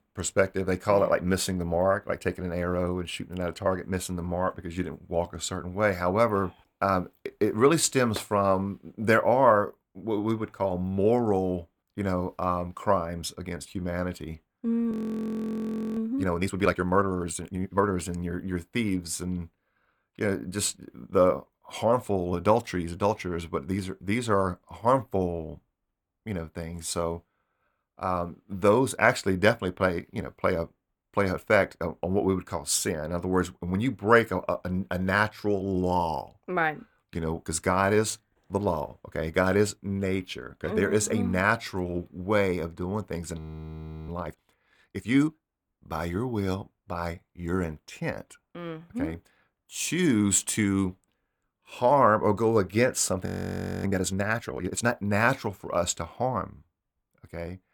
perspective, they call it like missing the mark, like taking an arrow and shooting it at a target, missing the mark because you didn't walk a certain way. However, um, it really stems from there are what we would call moral you Know, um, crimes against humanity, mm-hmm. you know, and these would be like your murderers and your murders and your, your thieves, and you know, just the harmful adulteries, adulterers. But these are these are harmful, you know, things, so um, those actually definitely play, you know, play a play effect on, on what we would call sin, in other words, when you break a, a, a natural law, right, you know, because God is the law okay god is nature okay? mm-hmm. there is a natural way of doing things in life if you by your will by your intent mm-hmm. okay choose to harm or go against something that is natural it's not natural for us to harm okay